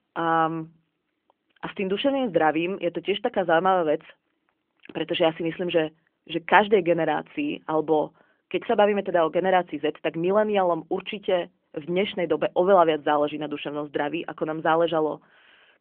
A, a s tým duševným zdravím je to tiež taká zaujímavá vec, pretože ja si myslím, že, že každej generácii, alebo keď sa bavíme teda o generácii Z, tak mileniálom určite v dnešnej dobe oveľa viac záleží na duševnom zdraví, ako nám záležalo,